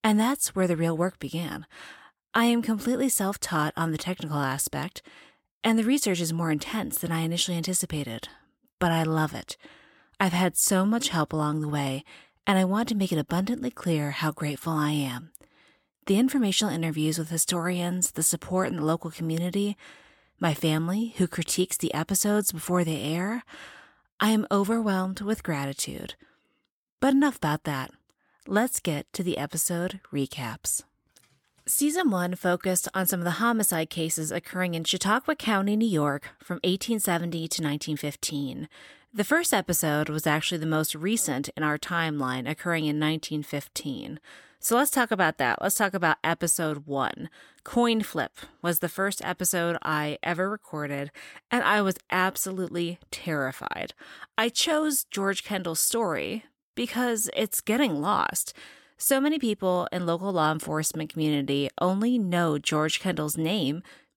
And that's where the real work began. I am completely self taught on the technical aspect. And the research is more intense than I initially anticipated, but I love it. I've had so much help along the way, and I want to make it abundantly clear how grateful I am. The informational interviews with historians, the support in the local community, my family who critiques the episodes before they air. I am overwhelmed with gratitude. But enough about that. Let's get to the episode recaps. Season one focused on some of the homicide cases occurring in Chautauqua County, New York from 1870 to 1915. The first episode was actually the most recent in our timeline, occurring in 1915. So let's talk about that. Let's talk about episode one. Coin Flip was the first episode I ever recorded, and I was absolutely terrified. I chose George Kendall's story because it's getting lost. So many people in local law enforcement community only know George Kendall's name